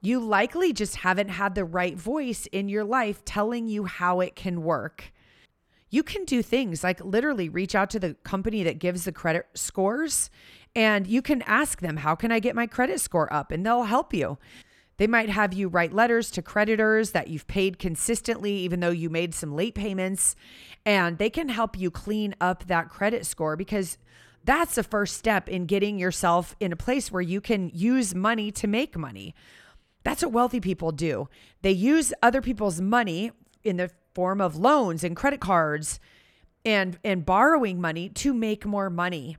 You likely just haven't had the right voice in your life telling you how it can work. You can do things like literally reach out to the company that gives the credit scores and you can ask them, How can I get my credit score up? and they'll help you. They might have you write letters to creditors that you've paid consistently, even though you made some late payments. And they can help you clean up that credit score because that's the first step in getting yourself in a place where you can use money to make money. That's what wealthy people do they use other people's money in the form of loans and credit cards and, and borrowing money to make more money.